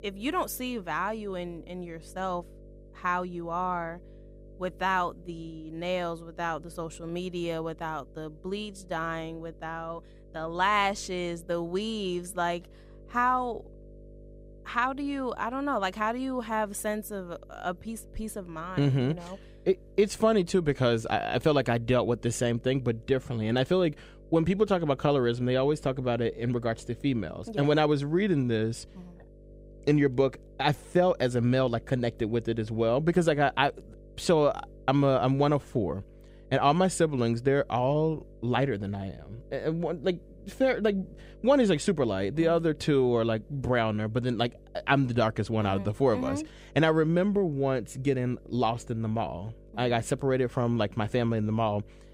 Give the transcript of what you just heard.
if you don't see value in in yourself, how you are, without the nails, without the social media, without the bleach dying, without the lashes, the weaves, like how. How do you? I don't know. Like, how do you have sense of a peace, peace of mind? Mm-hmm. You know? it, it's funny too because I, I feel like I dealt with the same thing but differently. And I feel like when people talk about colorism, they always talk about it in regards to females. Yeah. And when I was reading this mm-hmm. in your book, I felt as a male like connected with it as well because like I, I so I'm a, I'm one of four and all my siblings they're all lighter than i am one, like, fair, like one is like super light the other two are like browner but then like i'm the darkest one out mm-hmm. of the four of mm-hmm. us and i remember once getting lost in the mall mm-hmm. i got separated from like my family in the mall